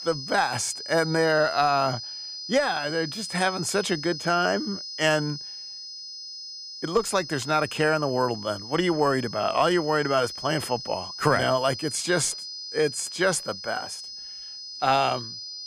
the best and they're uh, yeah they're just having such a good time and it looks like there's not a care in the world. Then what are you worried about? All you're worried about is playing football. Correct. You know? Like it's just it's just the best. Um,